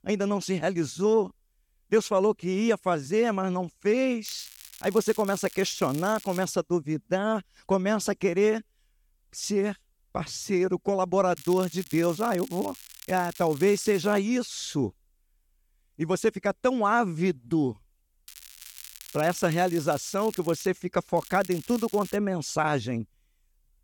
Ainda não se realizou? Deus falou que ia fazer, mas não fez. Aí você começa a questionar, começa a duvidar, começa a querer ser parceiro, colaborador de Deus. Ah, eu vou, ah, talvez seja isso. E você fica tão ávido para essa realização que você fica focado em tudo quanto é mensagem.